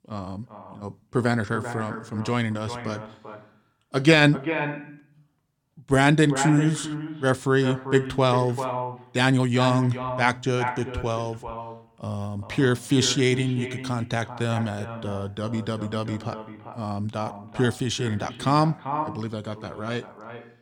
Um you know prevented her from from joining us but again Brandon Cruz referee Big 12 Daniel Young back judge, Big 12 um pure officiating you could contact them at uh, www com. i believe i got that right